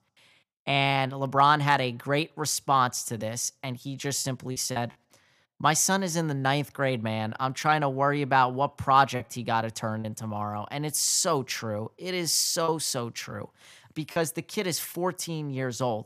And LeBron had a great response to this. And he just simply said, My son is in the ninth grade, man. I'm trying to worry about what project he got to turn in tomorrow. And it's so true. It is so, so true because the kid is 14 years